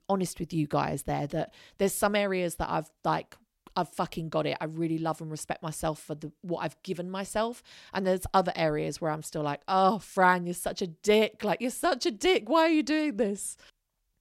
honest with you guys there that there's some areas that I've like, I've fucking got it. I really love and respect myself for the, what I've given myself. And there's other areas where I'm still like, oh, Fran, you're such a dick. Like, you're such a dick. Why are you doing this?